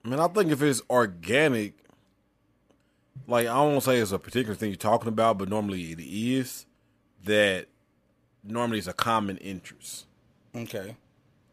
i mean i think if it's organic like i don't want to say it's a particular thing you're talking about but normally it is that normally it's a common interest okay